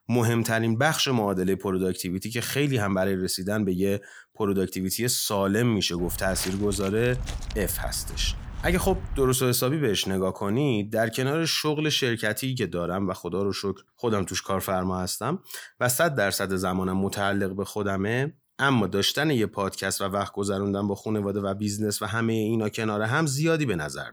مهمترین بخش معادله پروداکتیویتی که خیلی هم برای رسیدن به یه پروداکتیویتی سالم میشه گفت تاثیر گذاره F هستش اگه خب درست و حسابی بهش نگاه کنید در کنار شغل شرکتی که دارم و خدا رو شکر خودم توش کارفرما هستم و صد درصد زمانم متعلق به خودمه اما داشتن یه پادکست و وقت گذروندن با خانواده و بیزنس و همه اینا کنار هم زیادی به نظر